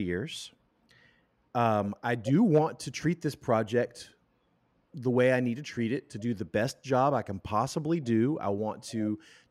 years. Um, I do want to treat this project. The way I need to treat it, to do the best job I can possibly do. I want to